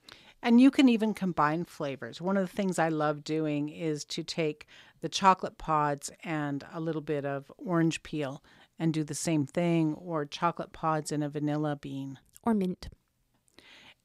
and you can even combine flavors. One of the things I love doing is to take the chocolate pods and a little bit of orange peel and do the same thing or chocolate pods and a vanilla bean or mint.